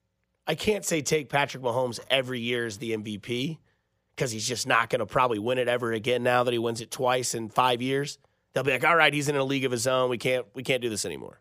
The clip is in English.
I can't say take Patrick Mahomes every year as the MVP because he's just not going to probably win it ever again now that he wins it twice in five years. They'll be like, all right, he's in a league of his own. We can't, we can't do this anymore,